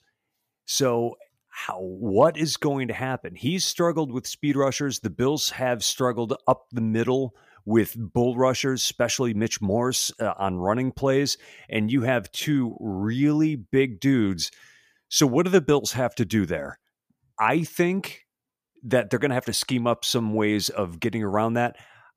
So, how what is going to happen? He's struggled with speed rushers. The Bills have struggled up the middle with bull rushers, especially Mitch Morse uh, on running plays, and you have two really big dudes. So what do the Bills have to do there? I think that they're going to have to scheme up some ways of getting around that.